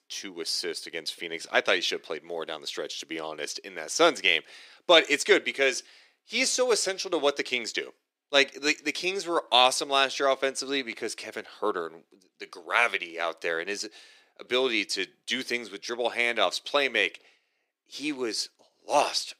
two assists against Phoenix. I thought he should have played more down the stretch, to be honest, in that Suns game. But it's good because he is so essential to what the Kings do. Like, the, the Kings were awesome last year offensively because Kevin Herter and the gravity out there and his ability to do things with dribble handoffs, playmake. He was lost